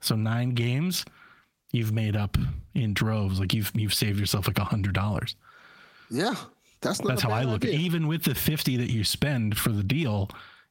so 9 games, you've made up in droves, like you've you've saved yourself like a $100. Yeah. That's not That's a how I look. Idea. Even with the 50 that you spend for the deal,